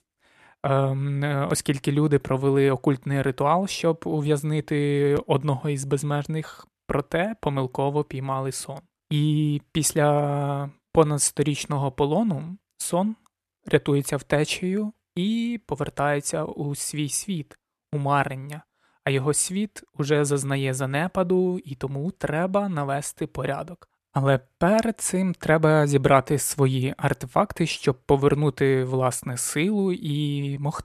оскільки люди провели окультний ритуал, щоб ув'язнити одного із безмежних, проте помилково піймали сон. І після понад сторічного полону сон рятується втечею і повертається у свій світ, у марення. А його світ уже зазнає занепаду, і тому треба навести порядок. Але перед цим треба зібрати свої артефакти, щоб повернути власне силу і